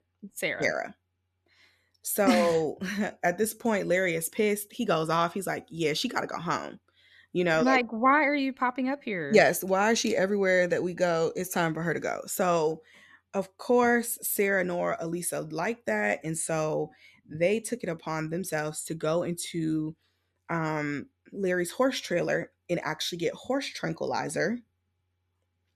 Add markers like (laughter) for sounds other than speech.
sarah sarah so (laughs) at this point larry is pissed he goes off he's like yeah she gotta go home you know like, like why are you popping up here yes why is she everywhere that we go it's time for her to go so of course, Sarah nor Elisa liked that, and so they took it upon themselves to go into um, Larry's horse trailer and actually get horse tranquilizer